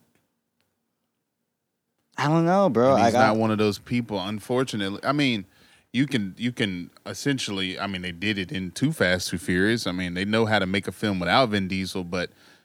I don't know, bro. And he's I got- not one of those people. Unfortunately, I mean, you can you can essentially. I mean, they did it in Too Fast, Too Furious. I mean, they know how to make a film without Vin Diesel. But